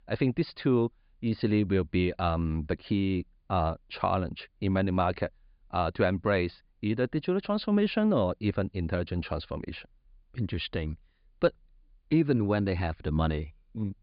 I think these two easily will be um, the key uh, challenge in many markets uh, to embrace either digital transformation or even intelligent transformation. Interesting. But even when they have the money